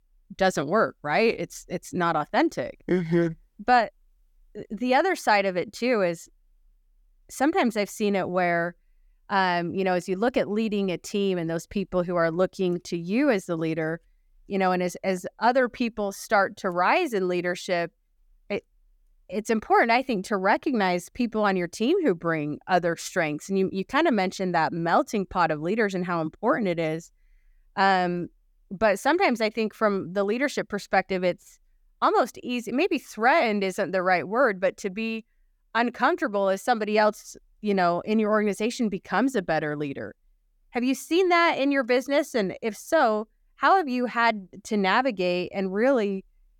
doesn't work right it's it's not authentic mm-hmm. but the other side of it too is sometimes i've seen it where um, you know as you look at leading a team and those people who are looking to you as the leader you know and as, as other people start to rise in leadership it's important, I think, to recognize people on your team who bring other strengths. And you, you kind of mentioned that melting pot of leaders and how important it is. Um, but sometimes I think, from the leadership perspective, it's almost easy. Maybe threatened isn't the right word, but to be uncomfortable as somebody else, you know, in your organization becomes a better leader. Have you seen that in your business? And if so, how have you had to navigate and really